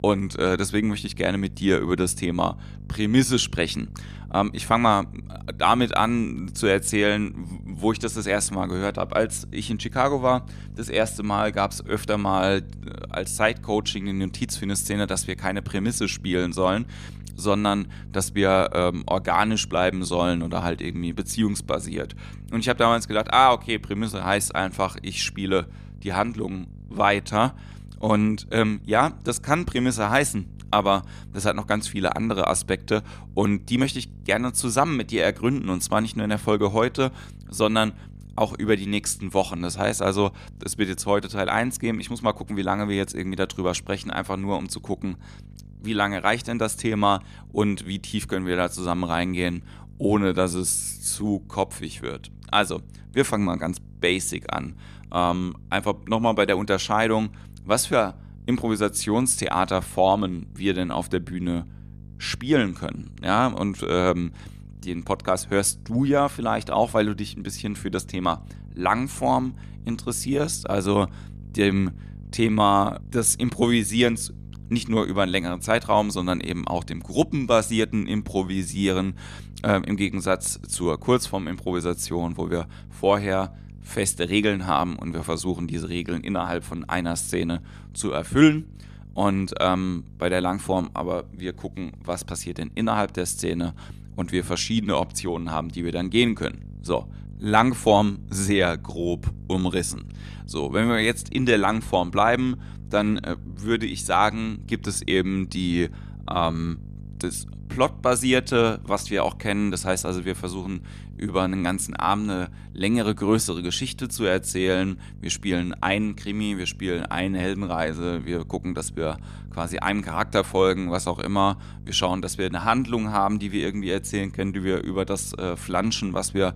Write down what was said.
und deswegen möchte ich gerne mit dir über das Thema Prämisse sprechen. Ich fange mal damit an zu erzählen, wo ich das das erste Mal gehört habe. Als ich in Chicago war, das erste Mal gab es öfter mal als Sidecoaching in Notiz für eine Szene, dass wir keine Prämisse spielen sollen sondern dass wir ähm, organisch bleiben sollen oder halt irgendwie beziehungsbasiert. Und ich habe damals gedacht, ah okay, Prämisse heißt einfach, ich spiele die Handlung weiter. Und ähm, ja, das kann Prämisse heißen, aber das hat noch ganz viele andere Aspekte und die möchte ich gerne zusammen mit dir ergründen. Und zwar nicht nur in der Folge heute, sondern auch über die nächsten Wochen. Das heißt also, es wird jetzt heute Teil 1 geben. Ich muss mal gucken, wie lange wir jetzt irgendwie darüber sprechen, einfach nur um zu gucken. Wie lange reicht denn das Thema und wie tief können wir da zusammen reingehen, ohne dass es zu kopfig wird? Also, wir fangen mal ganz basic an. Ähm, einfach nochmal bei der Unterscheidung, was für Improvisationstheaterformen wir denn auf der Bühne spielen können. Ja, und ähm, den Podcast hörst du ja vielleicht auch, weil du dich ein bisschen für das Thema Langform interessierst, also dem Thema des Improvisierens nicht nur über einen längeren Zeitraum, sondern eben auch dem gruppenbasierten Improvisieren, äh, im Gegensatz zur Kurzform-Improvisation, wo wir vorher feste Regeln haben und wir versuchen, diese Regeln innerhalb von einer Szene zu erfüllen. Und ähm, bei der Langform aber wir gucken, was passiert denn innerhalb der Szene und wir verschiedene Optionen haben, die wir dann gehen können. So, Langform sehr grob umrissen. So, wenn wir jetzt in der Langform bleiben, dann äh, würde ich sagen, gibt es eben die, ähm, das Plotbasierte, was wir auch kennen. Das heißt also, wir versuchen über einen ganzen Abend eine längere, größere Geschichte zu erzählen. Wir spielen einen Krimi, wir spielen eine Heldenreise. Wir gucken, dass wir quasi einem Charakter folgen, was auch immer. Wir schauen, dass wir eine Handlung haben, die wir irgendwie erzählen können, die wir über das äh, flanschen, was wir